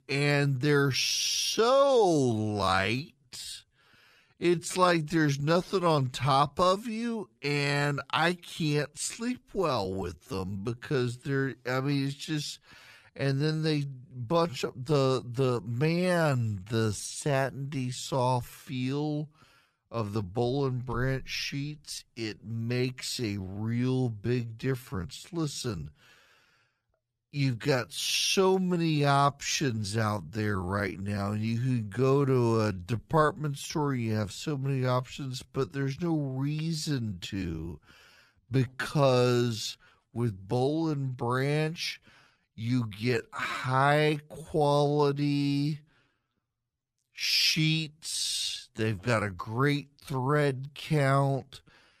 and they're so light. It's like there's nothing on top of you, and I can't sleep well with them because they're, I mean, it's just, and then they bunch up the, the, man, the satiny soft feel of the Bowling Branch sheets. It makes a real big difference. Listen, You've got so many options out there right now. You can go to a department store, you have so many options, but there's no reason to because with Bowl and Branch, you get high quality sheets. They've got a great thread count.